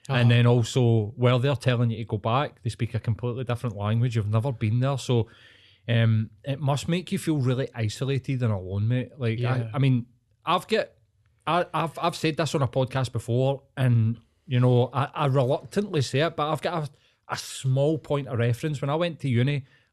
Oh. And then also, well, they're telling you to go back. They speak a completely different language. You've never been there, so um it must make you feel really isolated and alone, mate. Like, yeah. I, I mean, I've got, I've I've said this on a podcast before, and you know, I, I reluctantly say it, but I've got a, a small point of reference when I went to uni.